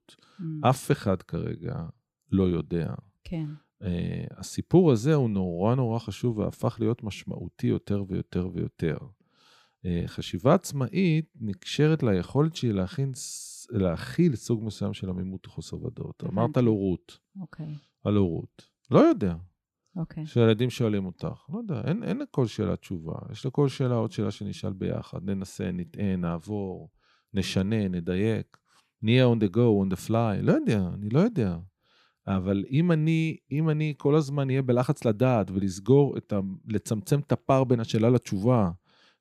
Mm. אף אחד כרגע לא יודע. כן. Okay. Uh, הסיפור הזה הוא נורא נורא חשוב והפך להיות משמעותי יותר ויותר ויותר. Uh, חשיבה עצמאית נקשרת ליכולת שהיא להכיל סוג מסוים של עמימות וחוסר ודאות. Okay. אמרת על הורות. אוקיי. Okay. על הורות. לא יודע. Okay. שהילדים שואלים אותך, לא יודע, אין, אין לכל שאלה תשובה, יש לכל שאלה עוד שאלה שנשאל ביחד, ננסה, נטעה, נעבור, נשנה, נדייק, נהיה on the go, on the fly, לא יודע, אני לא יודע. אבל אם אני, אם אני כל הזמן אהיה בלחץ לדעת ולסגור, את ה... לצמצם את הפער בין השאלה לתשובה,